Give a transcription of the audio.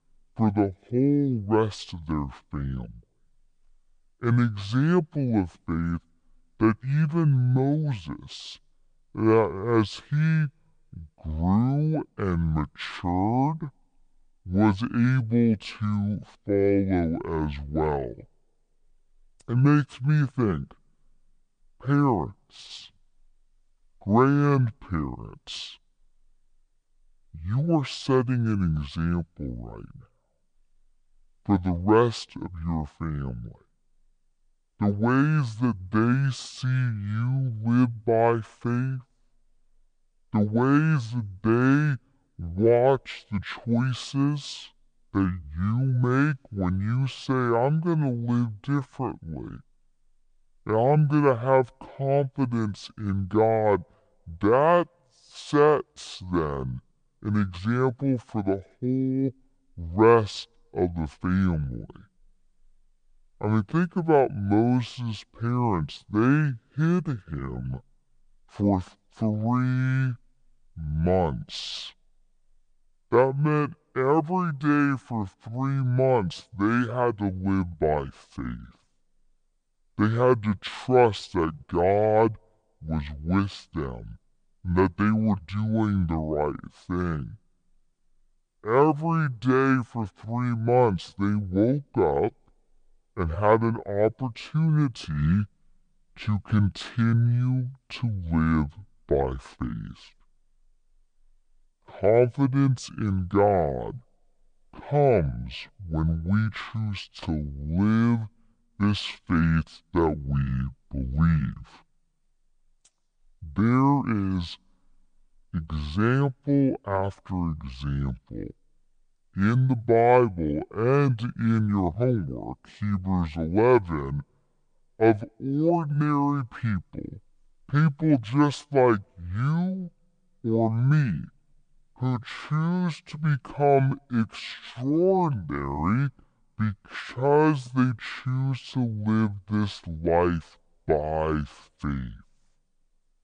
for the whole rest of their family? An example of faith that even Moses, as he grew and matured, was able to follow as well. It makes me think parents, grandparents, you are setting an example right now for the rest of your family. The ways that they see you live by faith, the ways that they watch the choices. That you make when you say, I'm going to live differently and I'm going to have confidence in God, that sets then an example for the whole rest of the family. I mean, think about Moses' parents. They hid him for three months. That meant every day for three months, they had to live by faith. They had to trust that God was with them and that they were doing the right thing. Every day for three months, they woke up. And had an opportunity to continue to live by faith. Confidence in God comes when we choose to live this faith that we believe. There is example after example in the Bible and in your homework, Hebrews 11, of ordinary people, people just like you or me, who choose to become extraordinary because they choose to live this life by faith.